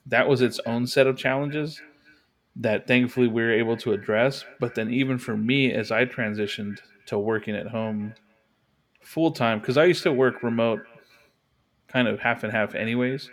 that was its own set of challenges that thankfully we were able to address. But then even for me, as I transitioned to working at home full time, because I used to work remote, kind of half and half, anyways.